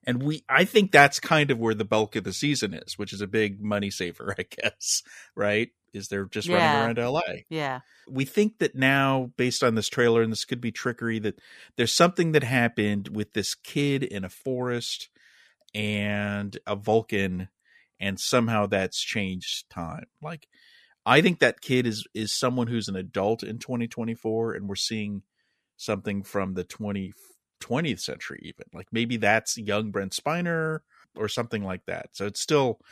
And we I think that's kind of where the bulk of the season is, which is a big money saver, I guess, right? Is they're just yeah. running around LA. Yeah. We think that now, based on this trailer, and this could be trickery, that there's something that happened with this kid in a forest and a Vulcan, and somehow that's changed time. Like I think that kid is is someone who's an adult in 2024, and we're seeing something from the 20, 20th century, even like maybe that's young Brent Spiner or something like that. So it's still,